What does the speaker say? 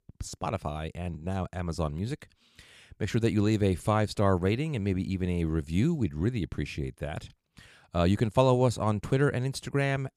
Spotify, and now Amazon Music. Make sure that you leave a five star rating and maybe even a review. We'd really appreciate that. Uh, you can follow us on Twitter and Instagram